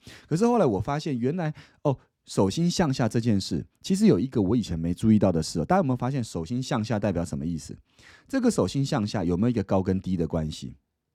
。可是后来我发现，原来哦。手心向下这件事，其实有一个我以前没注意到的事、喔。大家有没有发现，手心向下代表什么意思？这个手心向下有没有一个高跟低的关系？